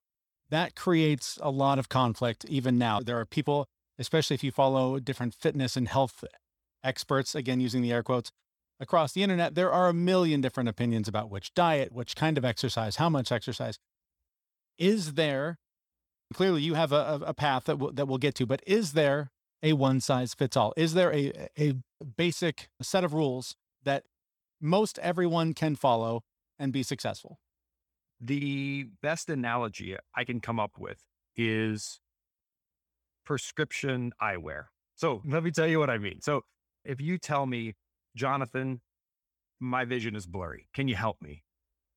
that creates a lot of conflict even now there are people especially if you follow different fitness and health experts again using the air quotes across the internet there are a million different opinions about which diet which kind of exercise how much exercise is there Clearly, you have a, a path that, w- that we'll get to, but is there a one size fits all? Is there a, a basic set of rules that most everyone can follow and be successful? The best analogy I can come up with is prescription eyewear. So let me tell you what I mean. So if you tell me, Jonathan, my vision is blurry, can you help me?